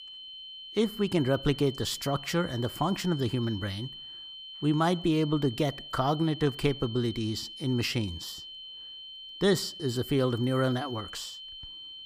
If we can replicate the structure and the function of the human brain, we might be able to get cognitive capabilities in machines. This is the field of neural networks.